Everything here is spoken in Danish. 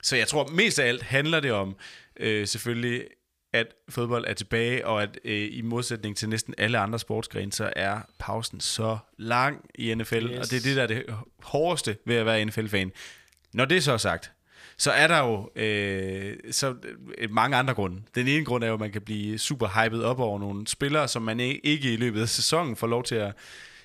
Så jeg tror, mest af alt handler det om, øh, selvfølgelig, at fodbold er tilbage, og at øh, i modsætning til næsten alle andre sportsgrene, så er pausen så lang i NFL, yes. og det er det der er det hårdeste ved at være NFL-fan. Når det så er så sagt... Så er der jo øh, så mange andre grunde. Den ene grund er jo, at man kan blive super hypet op over nogle spillere, som man ikke i løbet af sæsonen får lov til at